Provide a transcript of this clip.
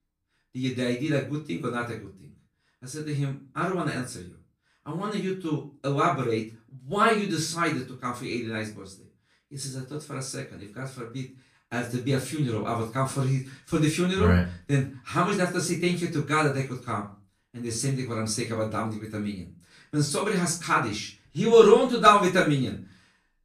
did i did a good thing or not a good thing i said to him i don't want to answer you i want you to elaborate why you decided to come for your 89th birthday he says i thought for a second if god forbid I have to be a funeral, I would come for his, for the funeral. Right. Then how much they have to say thank you to God that they could come? And the same thing what I'm saying about David with a minion. When somebody has Kaddish, he will run to Down with a minion.